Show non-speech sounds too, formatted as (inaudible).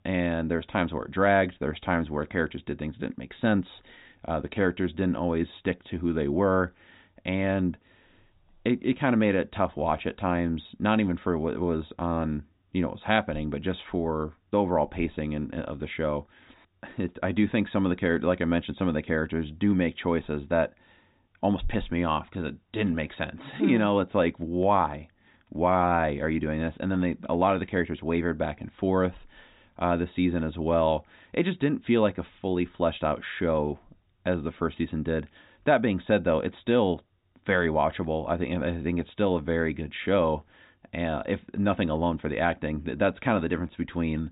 And there's times where it dragged, there's times where characters did things that didn't make sense, uh, the characters didn't always stick to who they were, and it, it kind of made it a tough watch at times not even for what was on you know what was happening but just for the overall pacing and of the show it, i do think some of the characters like i mentioned some of the characters do make choices that almost pissed me off because it didn't make sense (laughs) you know it's like why why are you doing this and then they, a lot of the characters wavered back and forth uh, the season as well it just didn't feel like a fully fleshed out show as the first season did that being said though it's still very watchable i think i think it's still a very good show and uh, if nothing alone for the acting that's kind of the difference between